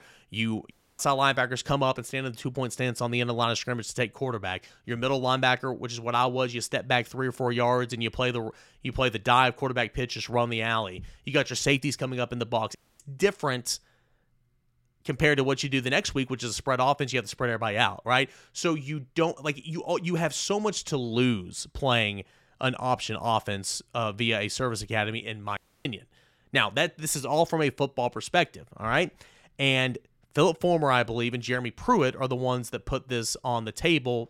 you outside linebackers come up and stand in the two point stance on the end of the line of scrimmage to take quarterback. Your middle linebacker, which is what I was, you step back three or four yards and you play the you play the dive quarterback pitch just run the alley. You got your safeties coming up in the box. different compared to what you do the next week which is a spread offense you have to spread everybody out right so you don't like you you have so much to lose playing an option offense uh, via a service academy in my opinion now that this is all from a football perspective all right and philip former i believe and jeremy pruitt are the ones that put this on the table